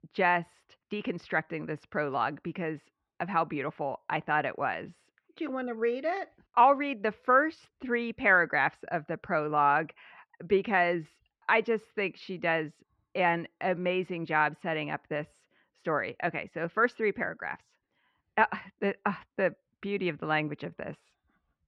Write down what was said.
just deconstructing this prologue because of how beautiful I thought it was. Do you want to read it? I'll read the first three paragraphs of the prologue because I just think she does and amazing job setting up this story. Okay, so first three paragraphs. Uh, the, uh, the beauty of the language of this,